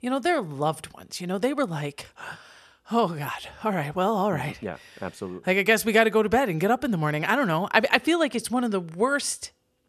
you know, their loved ones, you know, they were like, oh God, all right. Well, all right. Yeah. Absolutely. Like, I guess we got to go to bed and get up in the morning. I don't know. I, I feel like it's one of the worst.